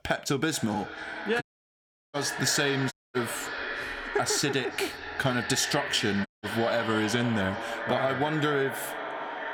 Pepto Bismol, because does the same sort of acidic. Kind of destruction of whatever is in there. Wow. But I wonder if